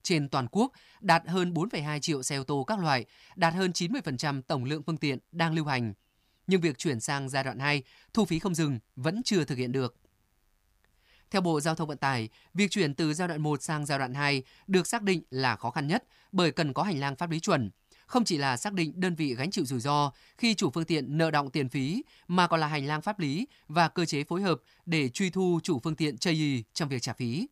trên toàn quốc đạt hơn 4,2 triệu xe ô tô các loại, đạt hơn 90% tổng lượng phương tiện đang lưu hành nhưng việc chuyển sang giai đoạn 2, thu phí không dừng vẫn chưa thực hiện được. Theo Bộ Giao thông Vận tải, việc chuyển từ giai đoạn 1 sang giai đoạn 2 được xác định là khó khăn nhất bởi cần có hành lang pháp lý chuẩn, không chỉ là xác định đơn vị gánh chịu rủi ro khi chủ phương tiện nợ động tiền phí mà còn là hành lang pháp lý và cơ chế phối hợp để truy thu chủ phương tiện chơi gì trong việc trả phí.